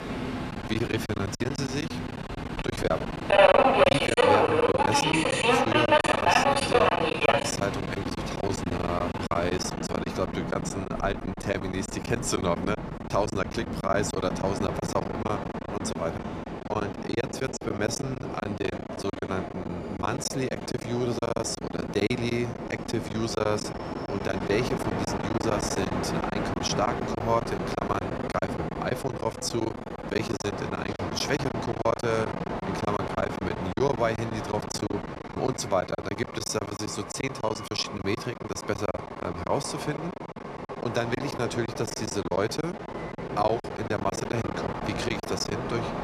wie refinanzieren sie sich durch Werbung wie wird Werbung bemessen früher war das in den Tageszeitungen irgendwie so tausender Preis und so weiter ich glaube die ganzen alten Terminis die kennst du noch ne tausender Klickpreis oder tausender was auch immer und so weiter und jetzt wird es bemessen an den sogenannten monthly active users oder daily active users. Und dann, welche von diesen Users sind in der einkommensstarken Kohorte, in Klammern greifen mit dem iPhone drauf zu, welche sind in der einkommensschwächeren Kohorte, in Klammern greifen mit einem URI-Handy drauf zu und so weiter. Da gibt es da, so 10.000 verschiedene Metriken, das besser ähm, herauszufinden. Und dann will ich natürlich, dass diese Leute auch in der Masse dahin kommen. Wie kriege ich das hin? Durch